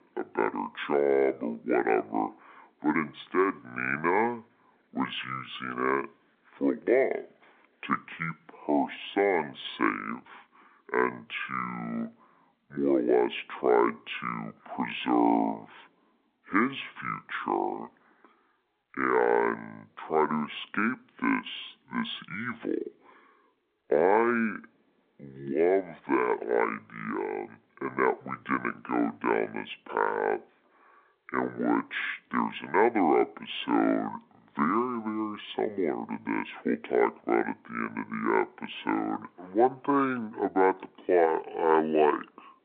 a better job or whatever but instead Nina was using it for love to keep her son safe and to more or less try to preserve his future and try to escape this this evil i love that idea and that we didn't go down this path in which there's another episode very very similar to this we'll talk about at the end of the episode one thing about the plot i like